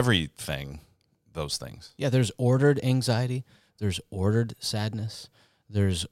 those things. Yeah, there's ordered anxiety there's ordered sadness, there's